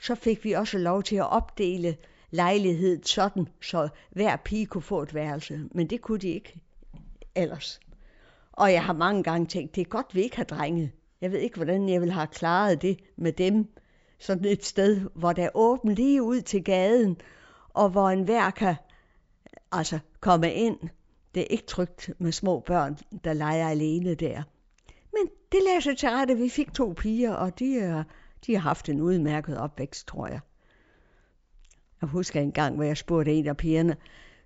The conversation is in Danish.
så fik vi også lov til at opdele lejlighed sådan, så hver pige kunne få et værelse. Men det kunne de ikke ellers. Og jeg har mange gange tænkt, det er godt, vi ikke har drenge. Jeg ved ikke, hvordan jeg vil have klaret det med dem. Sådan et sted, hvor der er åbent lige ud til gaden, og hvor en hver kan altså, komme ind. Det er ikke trygt med små børn, der leger alene der. Men det lader sig til ret, at vi fik to piger, og de, er, de har haft en udmærket opvækst, tror jeg. Husk engang, hvor jeg spurgte en af pigerne: